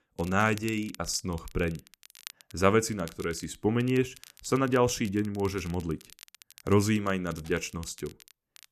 o nádeji a snoch preň. Za veci, na ktoré si spomenieš, sa na ďalší deň môžeš modliť. Rozímaj nad vďačnosťou.